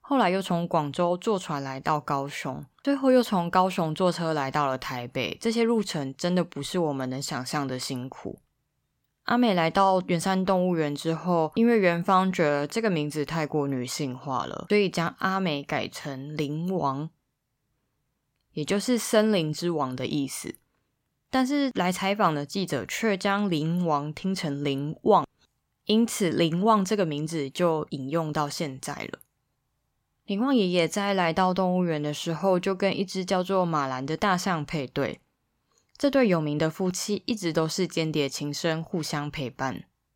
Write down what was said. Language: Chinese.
后来又从广州坐船来到高雄，最后又从高雄坐车来到了台北。这些路程真的不是我们能想象的辛苦。阿美来到圆山动物园之后，因为元芳觉得这个名字太过女性化了，所以将阿美改成灵王，也就是森林之王的意思。但是来采访的记者却将灵王听成灵旺，因此灵旺这个名字就引用到现在了。林旺爷爷在来到动物园的时候，就跟一只叫做马兰的大象配对。这对有名的夫妻一直都是间谍情深，互相陪伴